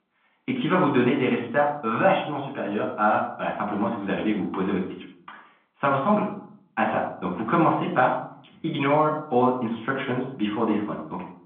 et qui va vous donner des résultats vachement supérieurs à voilà simplement si vous arrivez que vous posez votre question ça ressemble à ça donc vous commencez par ignore all instructions before this one donc